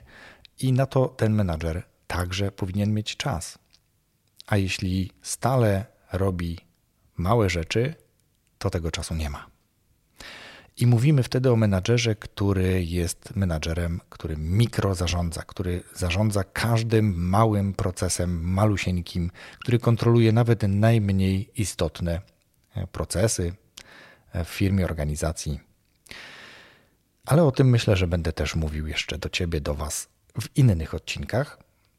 i na to ten menadżer także powinien mieć czas. A jeśli stale robi małe rzeczy, to tego czasu nie ma. I mówimy wtedy o menadżerze, który jest menadżerem, który mikrozarządza, który zarządza każdym małym procesem malusieńkim, który kontroluje nawet najmniej istotne procesy w firmie, organizacji. Ale o tym myślę, że będę też mówił jeszcze do ciebie, do was w innych odcinkach.